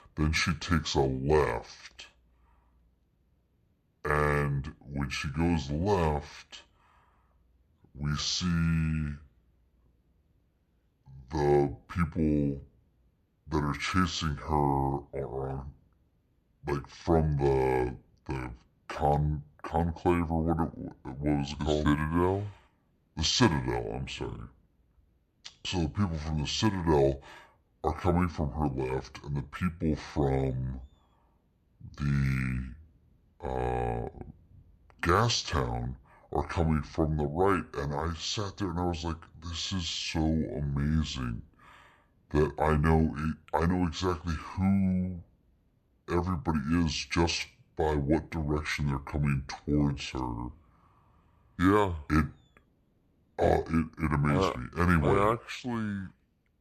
Then she takes a left, and when she goes left, we see the people that are chasing her are on like from the the con, conclave or what it, what was it the called the citadel the citadel I'm sorry so the people from the citadel are coming from her left and the people from the uh, gas town are coming from the right and i sat there and i was like this is so amazing that i know it, i know exactly who everybody is just by what direction they're coming towards her yeah it uh, it, it amazes me anyway i actually